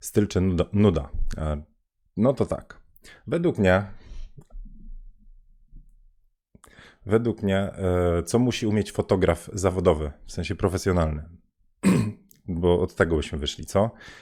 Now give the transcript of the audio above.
Styl nuda? nuda. E, no to tak, według mnie, według mnie, e, co musi umieć fotograf zawodowy, w sensie profesjonalny? Bo od tego byśmy wyszli co?